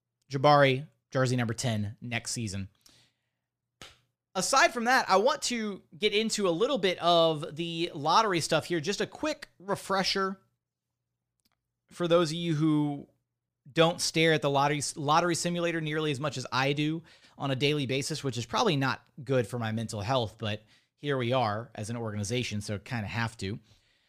jabari jersey number 10 next season. Aside from that, I want to get into a little bit of the lottery stuff here, just a quick refresher for those of you who don't stare at the lottery lottery simulator nearly as much as I do on a daily basis, which is probably not good for my mental health, but here we are as an organization so kind of have to.